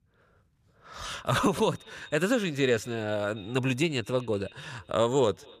Вот, это тоже интересное наблюдение этого года. Вот.